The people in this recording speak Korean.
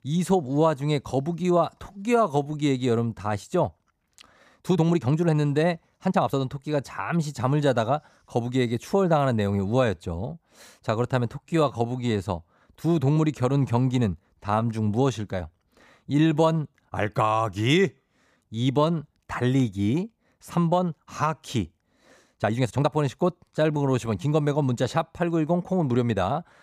이솝 우화 중에 거북이와 토끼와 거북이 얘기 여러분 다 아시죠? 두 동물이 경주를 했는데 한참 앞서던 토끼가 잠시 잠을 자다가 거북이에게 추월당하는 내용이 우화였죠. 자 그렇다면 토끼와 거북이에서 두 동물이 결혼 경기는 다음 중 무엇일까요? 1번 알까기 2번 달리기 3번 하키 자이 중에서 정답 보내시고 짧은 걸5 0면긴건 매건 문자 샵8 9 1 0콩은 무료입니다.